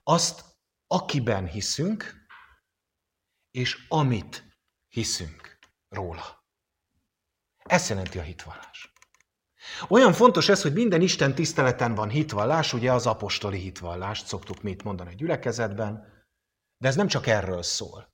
azt, akiben hiszünk, és amit hiszünk róla. Ez jelenti a hitvallás. Olyan fontos ez, hogy minden Isten tiszteleten van hitvallás, ugye az apostoli hitvallást szoktuk mit mondani a gyülekezetben, de ez nem csak erről szól.